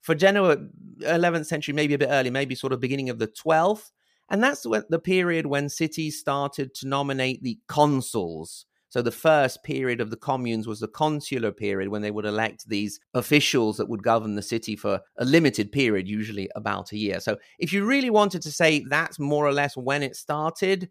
for genoa 11th century maybe a bit early maybe sort of beginning of the 12th and that's what the period when cities started to nominate the consuls so the first period of the communes was the consular period when they would elect these officials that would govern the city for a limited period usually about a year so if you really wanted to say that's more or less when it started